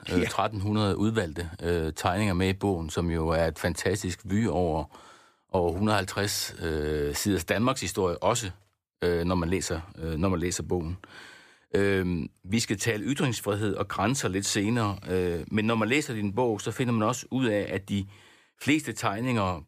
ja. 1.300 udvalgte tegninger med i bogen, som jo er et fantastisk vy over og 150 øh, sider af Danmarks historie, også øh, når, man læser, øh, når man læser bogen. Øh, vi skal tale ytringsfrihed og grænser lidt senere. Øh, men når man læser din bog, så finder man også ud af, at de fleste tegninger